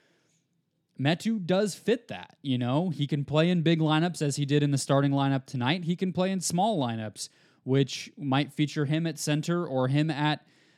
Metu does fit that. You know, he can play in big lineups as he did in the starting lineup tonight, he can play in small lineups. Which might feature him at center or him at,